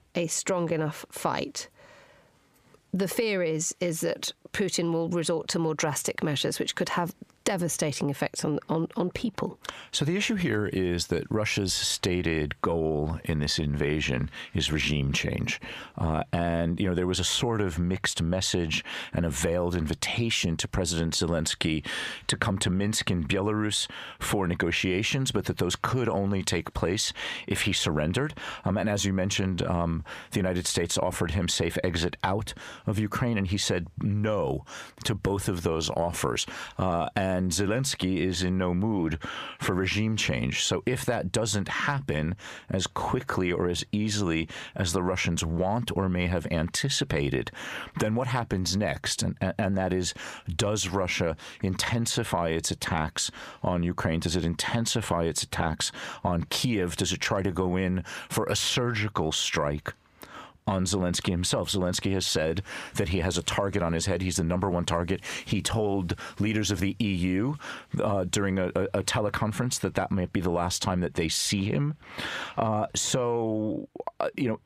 a strong enough fight, the fear is is that Putin will resort to more drastic measures, which could have Devastating effects on, on on people. So the issue here is that Russia's stated goal in this invasion is regime change. Uh, and you know there was a sort of mixed message, and a veiled invitation to President Zelensky to come to Minsk in Belarus for negotiations, but that those could only take place if he surrendered. Um, and as you mentioned, um, the United States offered him safe exit out of Ukraine, and he said no to both of those offers. Uh, and Zelensky is in no mood. For regime change. so if that doesn't happen as quickly or as easily as the Russians want or may have anticipated, then what happens next? and and that is, does Russia intensify its attacks on Ukraine? does it intensify its attacks on Kiev? does it try to go in for a surgical strike? on Zelensky himself. Zelensky has said that he has a target on his head. He's the number one target. He told leaders of the EU uh, during a, a teleconference that that might be the last time that they see him. Uh, so, you know,